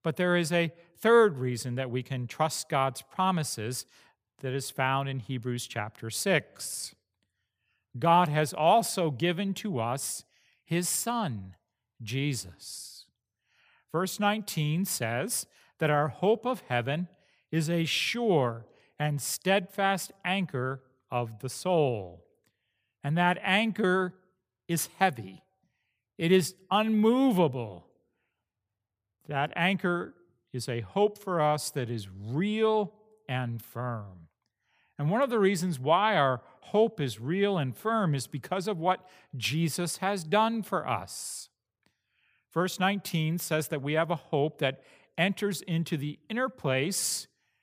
But there is a third reason that we can trust God's promises that is found in Hebrews chapter 6. God has also given to us his Son, Jesus. Verse 19 says that our hope of heaven is a sure and steadfast anchor of the soul. And that anchor is heavy, it is unmovable. That anchor is a hope for us that is real and firm. And one of the reasons why our hope is real and firm is because of what Jesus has done for us. Verse 19 says that we have a hope that enters into the inner place